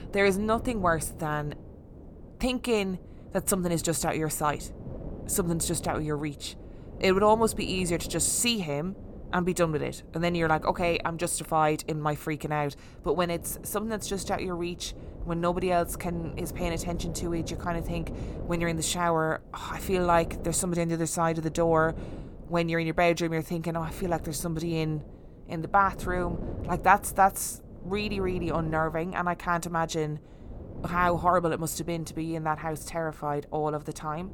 There is nothing worse than thinking that something is just out of your sight, something's just out of your reach. It would almost be easier to just see him. And be done with it, and then you're like, okay, I'm justified in my freaking out. But when it's something that's just at your reach, when nobody else can is paying attention to it, you kind of think, when you're in the shower, oh, I feel like there's somebody on the other side of the door. When you're in your bedroom, you're thinking, oh, I feel like there's somebody in, in the bathroom. Like that's that's really really unnerving, and I can't imagine how horrible it must have been to be in that house terrified all of the time.